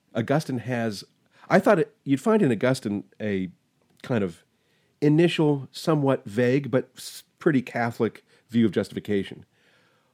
Augustine has, I thought it, you'd find in Augustine a kind of initial, somewhat vague, but pretty Catholic view of justification.